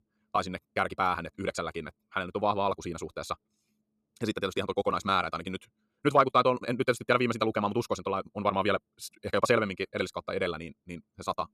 tai sinne kärkipäähän, että yhdeksälläkin. Et hänellä nyt on vahva alku siinä suhteessa. Ja sitten tietysti ihan tuo kokonaismäärä, että ainakin nyt, nyt vaikuttaa, että on, en nyt tietysti tiedä viimeisintä lukemaan, mutta uskoisin, että on varmaan vielä ehkä jopa selvemminkin edelliskautta edellä, niin, niin se sata